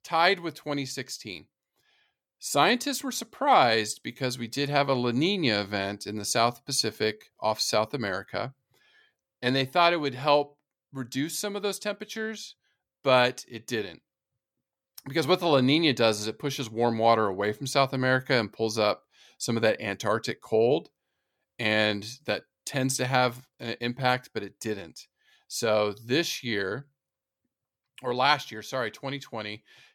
tied with 2016. Scientists were surprised because we did have a La Nina event in the South Pacific off South America. And they thought it would help reduce some of those temperatures, but it didn't. Because what the La Nina does is it pushes warm water away from South America and pulls up some of that Antarctic cold. And that tends to have an impact, but it didn't. So, this year or last year, sorry, 2020,